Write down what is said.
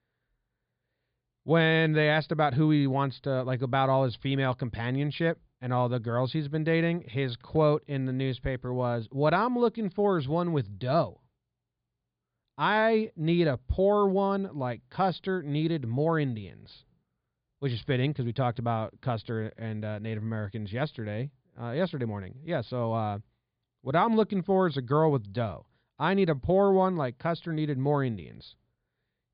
when they asked about who he wants to like about all his female companionship and all the girls he's been dating his quote in the newspaper was what i'm looking for is one with dough i need a poor one like custer needed more indians which is fitting because we talked about custer and uh, native americans yesterday uh yesterday morning yeah so uh what i'm looking for is a girl with dough. I need a poor one like Custer needed more Indians.